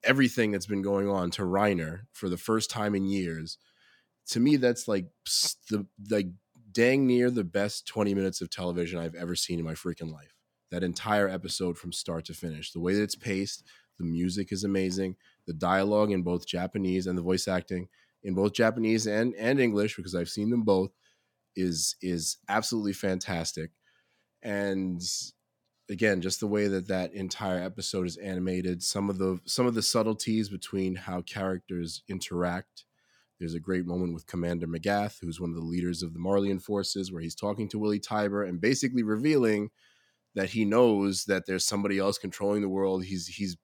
everything that's been going on to Reiner for the first time in years. To me, that's like the, like, Dang near the best 20 minutes of television I've ever seen in my freaking life. That entire episode from start to finish. The way that it's paced, the music is amazing, the dialogue in both Japanese and the voice acting in both Japanese and and English because I've seen them both is is absolutely fantastic. And again, just the way that that entire episode is animated, some of the some of the subtleties between how characters interact there's a great moment with Commander McGath, who's one of the leaders of the Marlian forces, where he's talking to Willie Tiber and basically revealing that he knows that there's somebody else controlling the world. He's he's